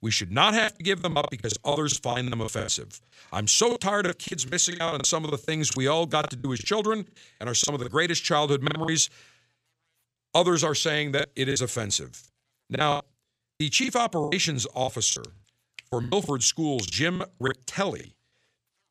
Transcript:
we should not have to give them up because others find them offensive i'm so tired of kids missing out on some of the things we all got to do as children and are some of the greatest childhood memories others are saying that it is offensive now the chief operations officer for milford school's jim rictelli